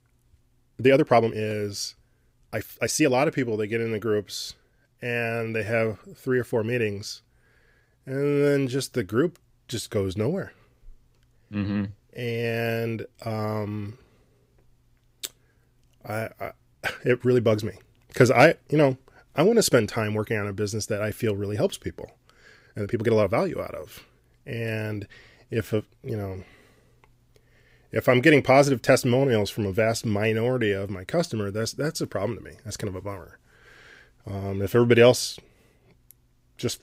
the other problem is. I, f- I see a lot of people that get in the groups, and they have three or four meetings, and then just the group just goes nowhere, mm-hmm. and um, I, I it really bugs me because I you know I want to spend time working on a business that I feel really helps people, and that people get a lot of value out of, and if a, you know. If I'm getting positive testimonials from a vast minority of my customer, that's, that's a problem to me. That's kind of a bummer. Um, if everybody else just